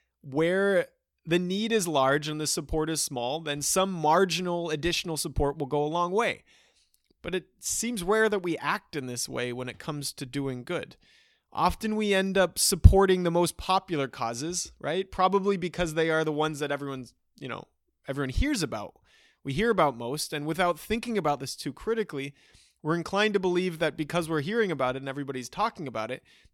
where the need is large and the support is small then some marginal additional support will go a long way but it seems rare that we act in this way when it comes to doing good often we end up supporting the most popular causes right probably because they are the ones that everyone's you know everyone hears about we hear about most and without thinking about this too critically we're inclined to believe that because we're hearing about it and everybody's talking about it